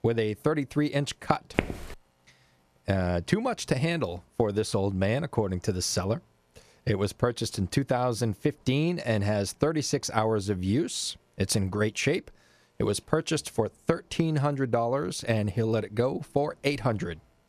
with a 33 inch cut. Uh, too much to handle for this old man, according to the seller. It was purchased in 2015 and has 36 hours of use it's in great shape. it was purchased for $1300 and he'll let it go for 800